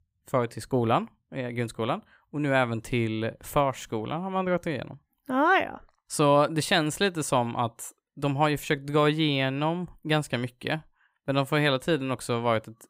förskolan, till grundskolan, och nu även till förskolan har man dragit igenom. Ja, ja. Så det känns lite som att de har ju försökt dra igenom ganska mycket, men de får hela tiden också varit ett